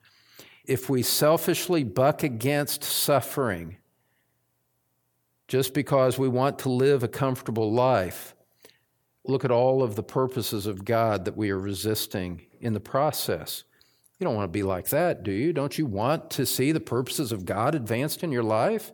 If we selfishly buck against suffering, just because we want to live a comfortable life look at all of the purposes of god that we are resisting in the process you don't want to be like that do you don't you want to see the purposes of god advanced in your life